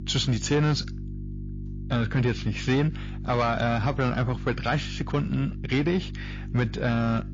zwischen die Zähne. Das könnt ihr jetzt nicht sehen. Aber äh, habe dann einfach für 30 Sekunden, rede ich, mit äh,